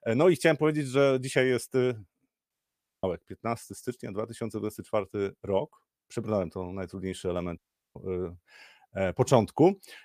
No, i chciałem powiedzieć, że dzisiaj jest poniedziałek, 15 stycznia 2024 rok. Przypomniałem to najtrudniejszy element początku.